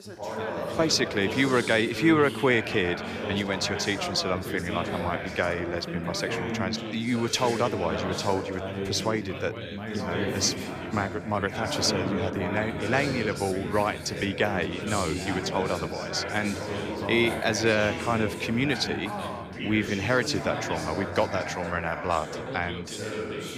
like that I basically if that. you were a gay if you were a queer kid and you went to your teacher and said I'm feeling like I might be gay lesbian bisexual trans you were told otherwise you were told you were persuaded that you know, as Margaret Thatcher said, you had the inalienable right to be gay. No, you were told otherwise. And it, as a kind of community, we've inherited that trauma. We've got that trauma in our blood. And